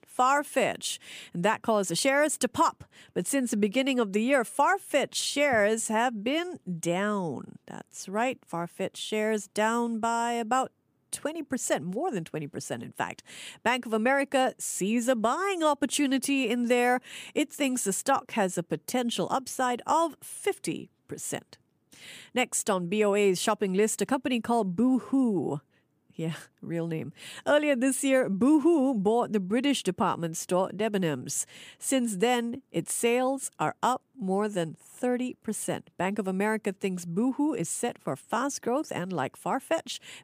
Farfetch. And that caused the shares to pop. But since the beginning of the year, Farfetch shares have been down. That's right, Farfetch shares down by about 20%, more than 20%, in fact. Bank of America sees a buying opportunity in there. It thinks the stock has a potential upside of 50%. Next on BOA's shopping list, a company called Boohoo. Yeah, real name. Earlier this year, Boohoo bought the British department store Debenhams. Since then, its sales are up more than 30%. Bank of America thinks Boohoo is set for fast growth, and like Farfetch,